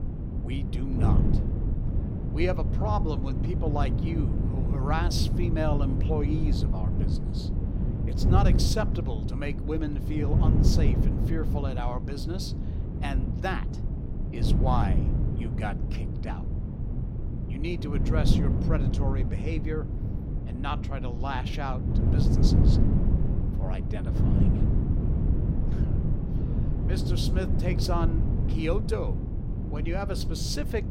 we do not. We have a problem with people like you who harass female employees of our business. It's not acceptable to make women feel unsafe and fearful at our business, and that is why you got kicked out. You need to address your predatory behavior and not try to lash out to businesses for identifying it. Mr. Smith takes on Kyoto. When you have a specific